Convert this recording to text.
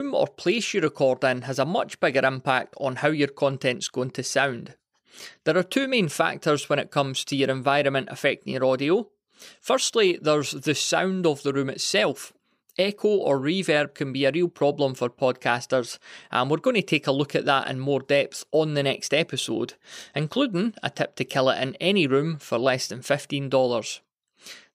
or place you record in has a much bigger impact on how your content's going to sound. There are two main factors when it comes to your environment affecting your audio. Firstly, there's the sound of the room itself. Echo or reverb can be a real problem for podcasters, and we're going to take a look at that in more depth on the next episode, including a tip to kill it in any room for less than